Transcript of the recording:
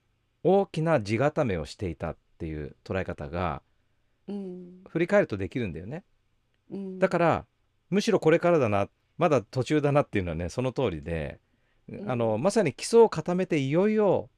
、大ききな地固めをしてていいたっていう捉え方が、うん、振り返るるとできるんだよね、うん、だからむしろこれからだなまだ途中だなっていうのはねその通りであの、うん、まさに基礎を固めていよいよ